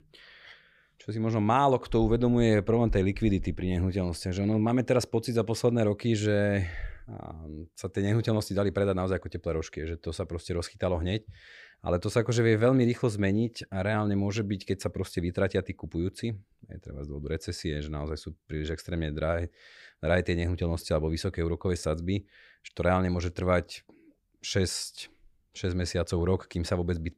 čo si možno málo kto uvedomuje, je problém tej likvidity pri nehnuteľnosti. Že no, máme teraz pocit za posledné roky, že a sa tie nehnuteľnosti dali predať naozaj ako teplé rožky. že to sa proste rozchytalo hneď. Ale to sa akože vie veľmi rýchlo zmeniť a reálne môže byť, keď sa proste vytratia tí kupujúci. aj treba z dôvodu recesie, že naozaj sú príliš extrémne drahé, draj tie nehnuteľnosti alebo vysoké úrokové sadzby, že to reálne môže trvať 6, 6, mesiacov rok, kým sa vôbec byt